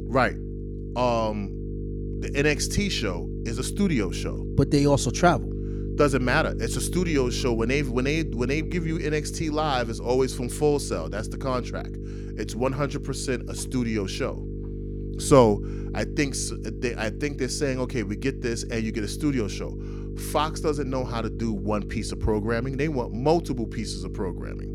Right. Um, the NXT show is a studio show, but they also travel. Doesn't matter. It's a studio show. When they when they when they give you NXT Live, is always from full sell. That's the contract. It's one hundred percent a studio show. So I think they I think they're saying okay, we get this, and you get a studio show. Fox doesn't know how to do one piece of programming. They want multiple pieces of programming.